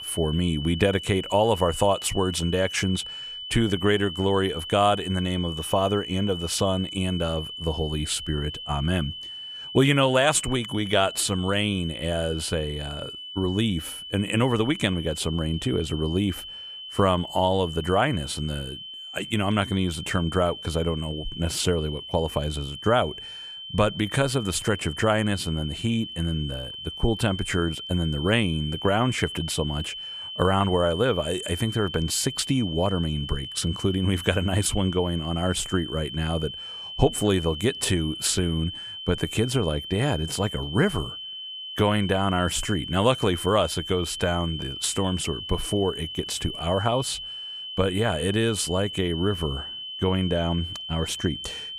for me. We dedicate all of our thoughts, words, and actions to the greater glory of god in the name of the father and of the son and of the holy spirit amen well you know last week we got some rain as a uh, relief and, and over the weekend we got some rain too as a relief from all of the dryness and the you know i'm not going to use the term drought because i don't know necessarily what qualifies as a drought but because of the stretch of dryness and then the heat and then the the cool temperatures and then the rain the ground shifted so much. Around where I live, I, I think there have been 60 water main breaks, including we've got a nice one going on our street right now that hopefully they'll get to soon. But the kids are like, Dad, it's like a river going down our street. Now, luckily for us, it goes down the storm sort before it gets to our house. But yeah, it is like a river going down our street.